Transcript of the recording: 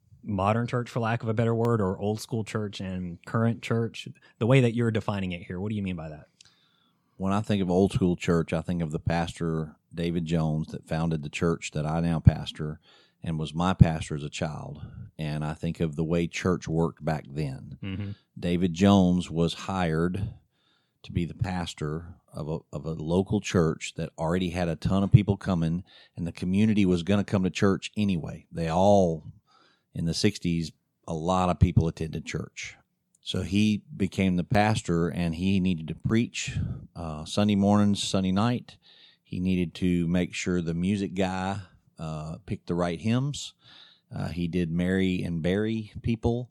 Modern Church for lack of a better word, or old school church and current church, the way that you're defining it here, what do you mean by that? When I think of old school church, I think of the pastor David Jones that founded the church that I now pastor and was my pastor as a child and I think of the way church worked back then. Mm-hmm. David Jones was hired to be the pastor of a of a local church that already had a ton of people coming, and the community was going to come to church anyway they all. In the 60s, a lot of people attended church. So he became the pastor and he needed to preach uh, Sunday mornings, Sunday night. He needed to make sure the music guy uh, picked the right hymns. Uh, he did Mary and Barry people